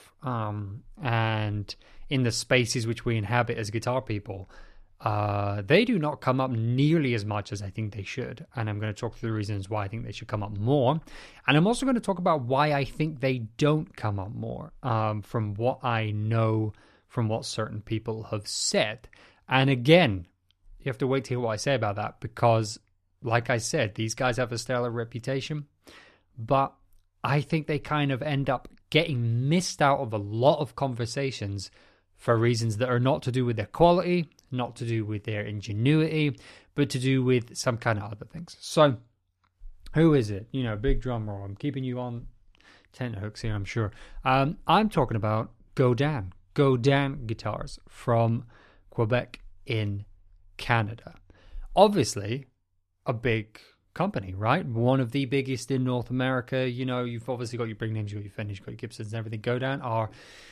um, and in the spaces which we inhabit as guitar people uh, they do not come up nearly as much as I think they should. And I'm going to talk through the reasons why I think they should come up more. And I'm also going to talk about why I think they don't come up more um, from what I know from what certain people have said. And again, you have to wait to hear what I say about that because, like I said, these guys have a stellar reputation. But I think they kind of end up getting missed out of a lot of conversations for reasons that are not to do with their quality. Not to do with their ingenuity, but to do with some kind of other things. So, who is it? You know, big drummer. I'm keeping you on tent hooks here, I'm sure. Um, I'm talking about Godan. Godan guitars from Quebec in Canada. Obviously, a big company, right? One of the biggest in North America. You know, you've obviously got your big names, you've got your finish, you got your Gibsons and everything. Godan are.